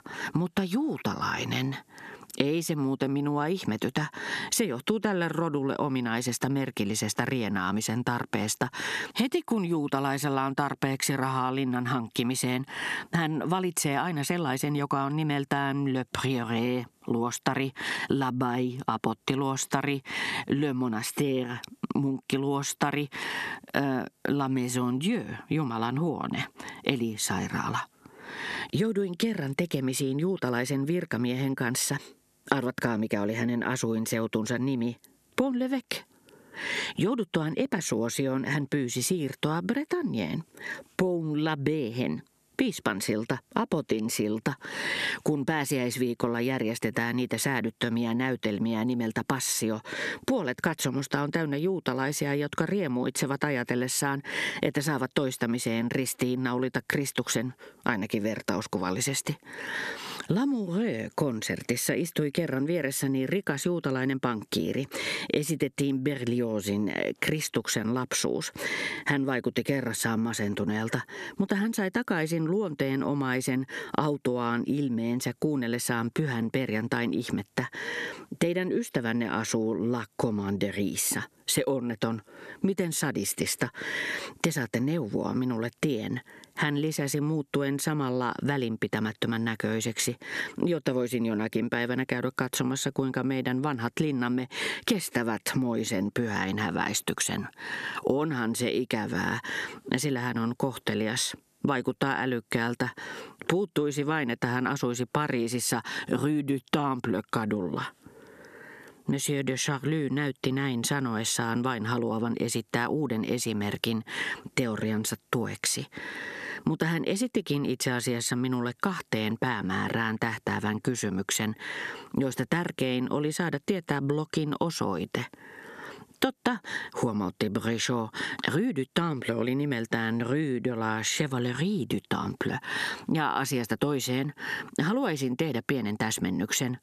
mutta juutalainen. Ei se muuten minua ihmetytä. Se johtuu tälle rodulle ominaisesta merkillisestä rienaamisen tarpeesta. Heti kun juutalaisella on tarpeeksi rahaa linnan hankkimiseen, hän valitsee aina sellaisen, joka on nimeltään Le Priore, luostari, Labai, apottiluostari, Le Monastère, munkkiluostari, La Maison Dieu, Jumalan huone. Eli sairaala. Jouduin kerran tekemisiin juutalaisen virkamiehen kanssa. Arvatkaa mikä oli hänen asuinseutunsa nimi. Ponnlevek. Jouduttuaan epäsuosioon hän pyysi siirtoa Bretagneen. Ponnlabehen. Piispansilta, apotinsilta, kun pääsiäisviikolla järjestetään niitä säädyttömiä näytelmiä nimeltä passio. Puolet katsomusta on täynnä juutalaisia, jotka riemuitsevat ajatellessaan, että saavat toistamiseen ristiin naulita Kristuksen ainakin vertauskuvallisesti lamoureux konsertissa istui kerran vieressäni rikas juutalainen pankkiiri. Esitettiin Berliozin Kristuksen lapsuus. Hän vaikutti kerrassaan masentuneelta, mutta hän sai takaisin luonteenomaisen autoaan ilmeensä kuunnellessaan pyhän perjantain ihmettä. Teidän ystävänne asuu La Se onneton. Miten sadistista. Te saatte neuvoa minulle tien hän lisäsi muuttuen samalla välinpitämättömän näköiseksi, jotta voisin jonakin päivänä käydä katsomassa, kuinka meidän vanhat linnamme kestävät moisen pyhäinhäväistyksen. Onhan se ikävää, sillä hän on kohtelias, vaikuttaa älykkäältä. Puuttuisi vain, että hän asuisi Pariisissa Rue du Temple-kadulla. Monsieur de Charlie näytti näin sanoessaan vain haluavan esittää uuden esimerkin teoriansa tueksi. Mutta hän esittikin itse asiassa minulle kahteen päämäärään tähtäävän kysymyksen, joista tärkein oli saada tietää blokin osoite. Totta, huomautti Brichot, Rue du Temple oli nimeltään Rue de la Chevalerie du Temple. Ja asiasta toiseen, haluaisin tehdä pienen täsmennyksen,